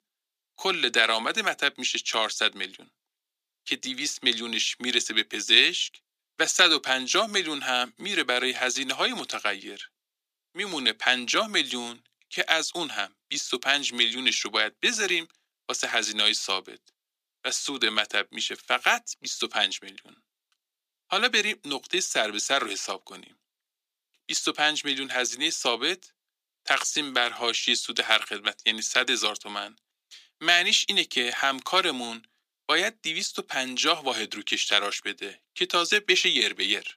کل درآمد مطب میشه 400 میلیون که 200 میلیونش میرسه به پزشک و 150 میلیون هم میره برای هزینه متغیر میمونه 50 میلیون که از اون هم 25 میلیونش رو باید بذاریم واسه هزینه ثابت و سود مطب میشه فقط 25 میلیون حالا بریم نقطه سر, به سر رو حساب کنیم. 25 میلیون هزینه ثابت تقسیم بر حاشیه سود هر خدمت یعنی 100 هزار تومان معنیش اینه که همکارمون باید 250 واحد رو کش تراش بده که تازه بشه یر به یر.